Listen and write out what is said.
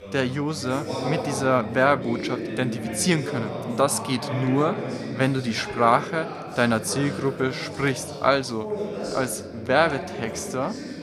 der User mit dieser Werbotschaft identifizieren können. Und das geht nur, wenn du die Sprache deiner Zielgruppe sprichst. Also als Werbetexter